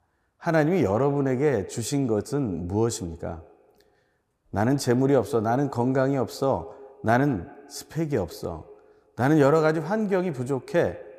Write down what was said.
하나님이 여러분에게 주신 것은 무엇입니까? 나는 재물이 없어. 나는 건강이 없어. 나는 스펙이 없어. 나는 여러 가지 환경이 부족해.